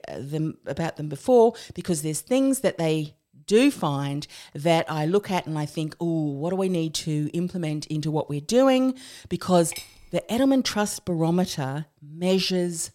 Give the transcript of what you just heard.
them about them before because there's things that they do find that I look at and I think, oh, what do we need to implement into what we're doing? Because the Edelman Trust Barometer measures